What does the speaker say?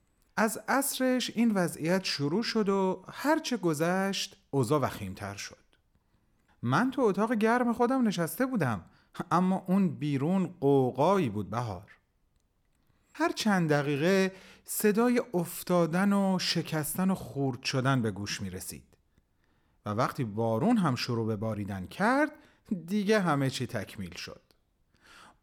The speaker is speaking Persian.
از اصرش این وضعیت شروع شد و هرچه گذشت اوضا وخیمتر شد من تو اتاق گرم خودم نشسته بودم اما اون بیرون قوقایی بود بهار هر چند دقیقه صدای افتادن و شکستن و خورد شدن به گوش می رسید و وقتی بارون هم شروع به باریدن کرد دیگه همه چی تکمیل شد